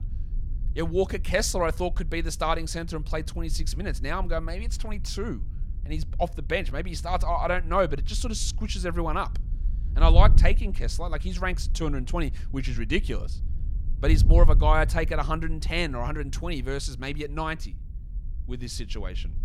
Yeah, Walker Kessler, I thought could be the starting center and play 26 minutes. Now I'm going. Maybe it's 22, and he's off the bench. Maybe he starts. I don't know. But it just sort of squishes everyone up. And I like taking Kessler. Like he's ranks at 220, which is ridiculous. But he's more of a guy I take at 110 or 120 versus maybe at 90 with this situation.